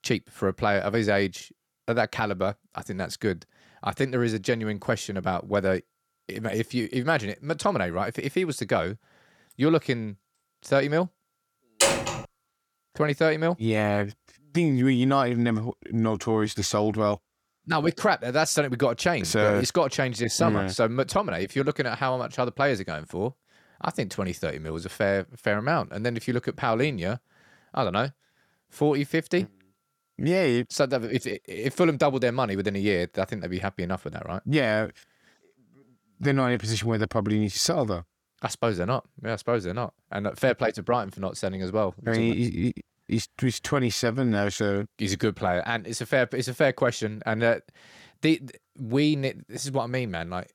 cheap for a player of his age, of that calibre. I think that's good. I think there is a genuine question about whether, if you imagine it, McTominay, right? If, if he was to go, you're looking 30 mil. 20 30 mil, yeah. We not United never notoriously sold well. No, we're crap. That's something we've got to change, so, it's got to change this summer. Yeah. So, McTominay, if you're looking at how much other players are going for, I think 20 30 mil is a fair fair amount. And then, if you look at Paulinho, I don't know, 40 50 yeah. It, so, that if if Fulham doubled their money within a year, I think they'd be happy enough with that, right? Yeah, they're not in a position where they probably need to sell, though. I suppose they're not. Yeah, I suppose they're not. And fair play to Brighton for not selling as well. I so mean, it, it, He's, he's 27 now, so he's a good player, and it's a fair it's a fair question. And uh, the, the we need, this is what I mean, man. Like